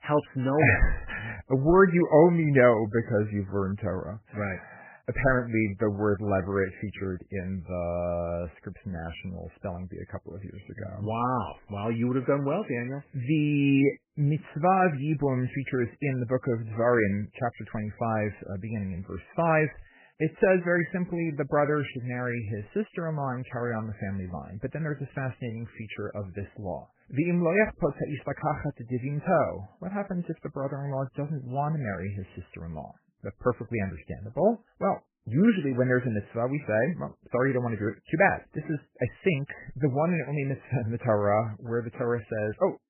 helps no A word you only know because you've learned Torah. Right. Apparently the word leverite featured in the Scripps National spelling bee a couple of years ago. Wow. Well, you would have done well, Daniel. The Mitzvah of Yibum features in the book of Dvarim, chapter 25, uh, beginning in verse 5. It says very simply the brother should marry his sister in law and carry on the family line. But then there's a fascinating feature of this law. What happens if the brother in law doesn't want to marry his sister in law? Perfectly understandable. Well, Usually, when there's a mitzvah, we say, "Well, sorry, you don't want to do it. Too bad." This is, I think, the one and only mitzvah in the Torah where the Torah says, "Oh,